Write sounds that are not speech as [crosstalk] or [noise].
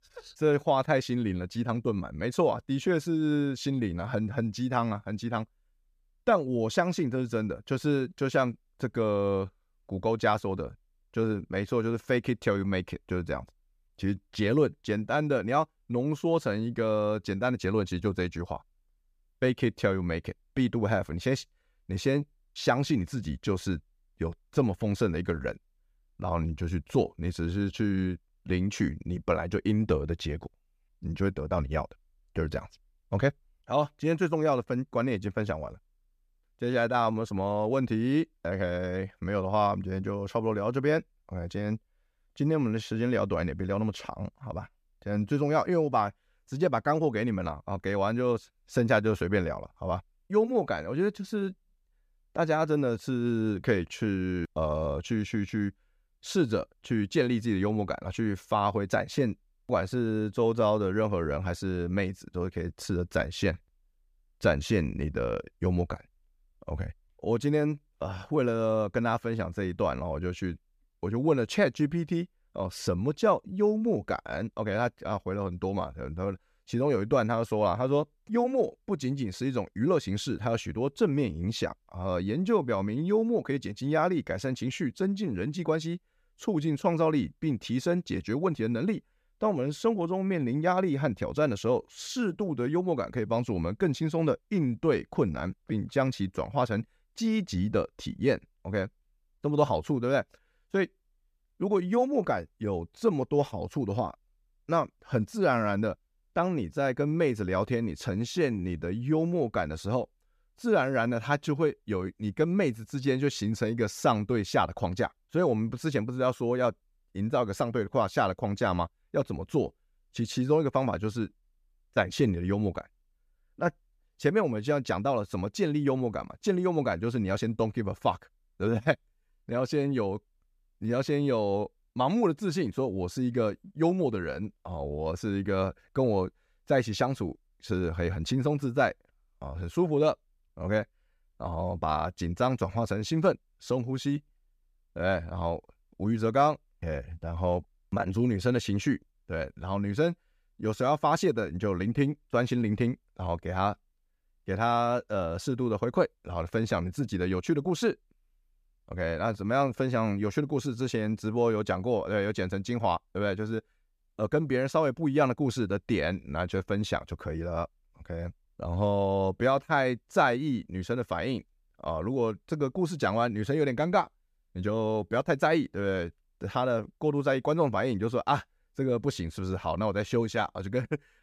。[laughs] 这话太心灵了，鸡汤炖满，没错啊，的确是心灵啊，很很鸡汤啊，很鸡汤。但我相信这是真的，就是就像这个谷歌家说的，就是没错，就是 fake it till you make it，就是这样子。其实结论简单的，你要。浓缩成一个简单的结论，其实就这一句话：“Make it till you make it, be do have。”你先，你先相信你自己就是有这么丰盛的一个人，然后你就去做，你只是去领取你本来就应得的结果，你就会得到你要的，就是这样子。OK，好，今天最重要的分观念已经分享完了。接下来大家有没有什么问题？OK，没有的话，我们今天就差不多聊到这边。OK，今天今天我们的时间聊短一点，别聊那么长，好吧？先最重要，因为我把直接把干货给你们了啊，给完就剩下就随便聊了，好吧？幽默感，我觉得就是大家真的是可以去呃，去去去试着去建立自己的幽默感啊，去发挥展现，不管是周遭的任何人还是妹子，都是可以试着展现展现你的幽默感。OK，我今天啊、呃、为了跟大家分享这一段，然后我就去我就问了 ChatGPT。哦，什么叫幽默感？OK，他啊回了很多嘛，他其中有一段他就说啊，他说幽默不仅仅是一种娱乐形式，它有许多正面影响啊、呃。研究表明，幽默可以减轻压力、改善情绪、增进人际关系、促进创造力，并提升解决问题的能力。当我们生活中面临压力和挑战的时候，适度的幽默感可以帮助我们更轻松的应对困难，并将其转化成积极的体验。OK，那么多好处，对不对？如果幽默感有这么多好处的话，那很自然而然的，当你在跟妹子聊天，你呈现你的幽默感的时候，自然而然的，它就会有你跟妹子之间就形成一个上对下的框架。所以，我们之前不是要说要营造一个上对跨下的框架吗？要怎么做？其其中一个方法就是展现你的幽默感。那前面我们就要讲到了怎么建立幽默感嘛，建立幽默感就是你要先 don't give a fuck，对不对？你要先有。你要先有盲目的自信，说我是一个幽默的人啊，我是一个跟我在一起相处是很很轻松自在啊，很舒服的。OK，然后把紧张转化成兴奋，深呼吸，对，然后无欲则刚 o、OK? 然后满足女生的情绪，对，然后女生有谁要发泄的，你就聆听，专心聆听，然后给她给她呃适度的回馈，然后分享你自己的有趣的故事。OK，那怎么样分享有趣的故事？之前直播有讲过，对，有剪成精华，对不对？就是，呃，跟别人稍微不一样的故事的点，那就分享就可以了。OK，然后不要太在意女生的反应啊。如果这个故事讲完，女生有点尴尬，你就不要太在意，对不对？她的过度在意观众反应，你就说啊，这个不行，是不是？好，那我再修一下啊，就跟